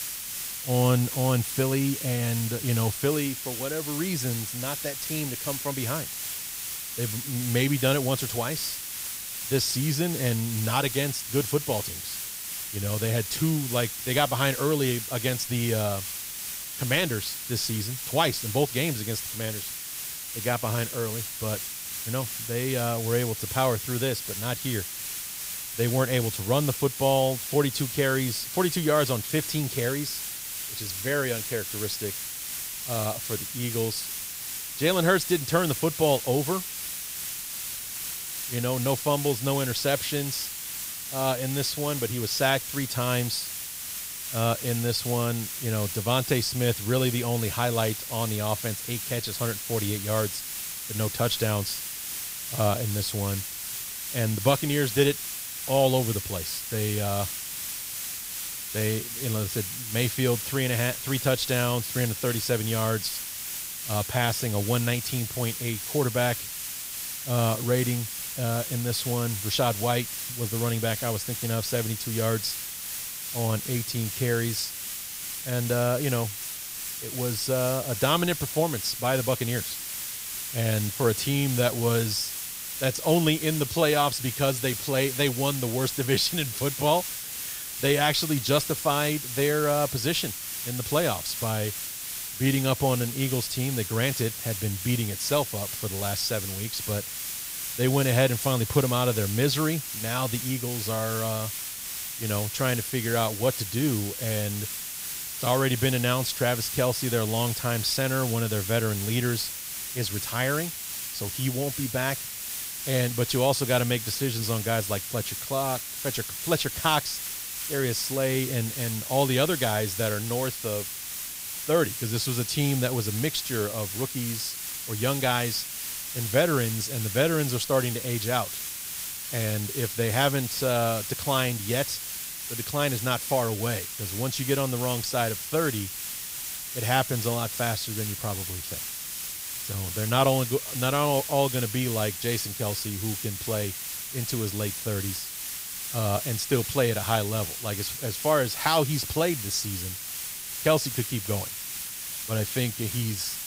On, on philly and, you know, philly, for whatever reasons, not that team to come from behind. they've maybe done it once or twice this season and not against good football teams. you know, they had two, like they got behind early against the uh, commanders this season, twice in both games against the commanders. they got behind early, but, you know, they uh, were able to power through this, but not here. they weren't able to run the football. 42 carries, 42 yards on 15 carries. Which is very uncharacteristic uh, for the Eagles. Jalen Hurts didn't turn the football over. You know, no fumbles, no interceptions uh, in this one, but he was sacked three times uh, in this one. You know, Devontae Smith, really the only highlight on the offense, eight catches, 148 yards, but no touchdowns uh, in this one. And the Buccaneers did it all over the place. They. Uh, they, you know, they said Mayfield, three, and a half, three touchdowns, 337 yards, uh, passing a 119.8 quarterback uh, rating uh, in this one. Rashad White was the running back I was thinking of, 72 yards on 18 carries. And, uh, you know, it was uh, a dominant performance by the Buccaneers. And for a team that was, that's only in the playoffs because they play, they won the worst division in football. They actually justified their uh, position in the playoffs by beating up on an Eagles team that, granted, had been beating itself up for the last seven weeks. But they went ahead and finally put them out of their misery. Now the Eagles are, uh, you know, trying to figure out what to do. And it's already been announced: Travis Kelsey, their longtime center, one of their veteran leaders, is retiring. So he won't be back. And but you also got to make decisions on guys like Fletcher Clock, Fletcher Fletcher Cox. Darius Slay and, and all the other guys that are north of 30, because this was a team that was a mixture of rookies or young guys and veterans, and the veterans are starting to age out. And if they haven't uh, declined yet, the decline is not far away, because once you get on the wrong side of 30, it happens a lot faster than you probably think. So they're not only, not all, all going to be like Jason Kelsey, who can play into his late 30s. Uh, and still play at a high level like as, as far as how he's played this season kelsey could keep going but i think he's